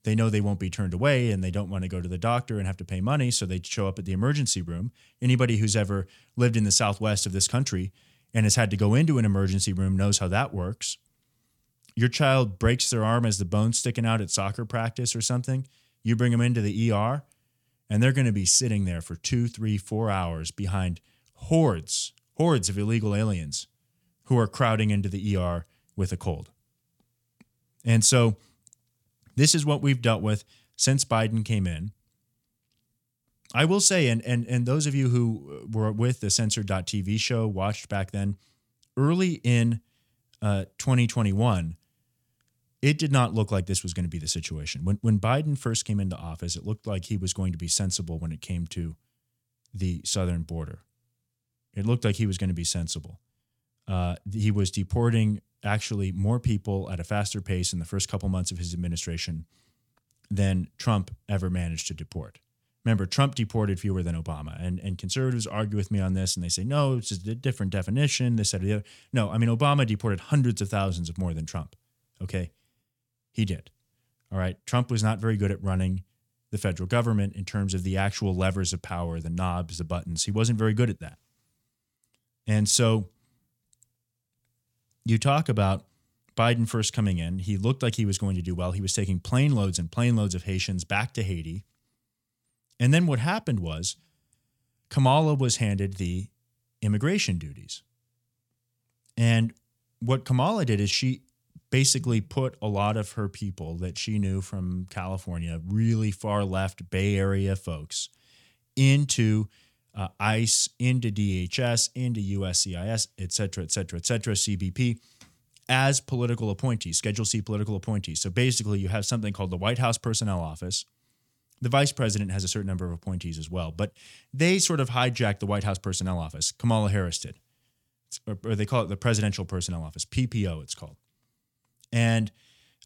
they know they won't be turned away and they don't want to go to the doctor and have to pay money, so they'd show up at the emergency room. Anybody who's ever lived in the Southwest of this country and has had to go into an emergency room knows how that works. Your child breaks their arm as the bone's sticking out at soccer practice or something. You bring them into the ER, and they're going to be sitting there for two, three, four hours behind hordes, hordes of illegal aliens who are crowding into the ER with a cold. And so. This is what we've dealt with since Biden came in. I will say and and and those of you who were with the censored.tv show watched back then early in uh, 2021, it did not look like this was going to be the situation. When when Biden first came into office, it looked like he was going to be sensible when it came to the southern border. It looked like he was going to be sensible. Uh, he was deporting Actually, more people at a faster pace in the first couple months of his administration than Trump ever managed to deport. Remember, Trump deported fewer than Obama, and, and conservatives argue with me on this, and they say, no, it's just a different definition. They said no, I mean, Obama deported hundreds of thousands of more than Trump. Okay, he did. All right, Trump was not very good at running the federal government in terms of the actual levers of power, the knobs, the buttons. He wasn't very good at that, and so. You talk about Biden first coming in. He looked like he was going to do well. He was taking plane loads and plane loads of Haitians back to Haiti. And then what happened was Kamala was handed the immigration duties. And what Kamala did is she basically put a lot of her people that she knew from California, really far left Bay Area folks, into. Uh, ICE into DHS, into USCIS, et cetera, et cetera, et cetera, CBP, as political appointees, Schedule C political appointees. So basically, you have something called the White House Personnel Office. The vice president has a certain number of appointees as well, but they sort of hijacked the White House Personnel Office. Kamala Harris did. Or, or they call it the Presidential Personnel Office, PPO, it's called. And